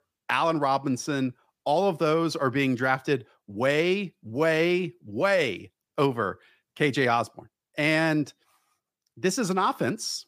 Allen Robinson. All of those are being drafted way, way, way. Over KJ Osborne. And this is an offense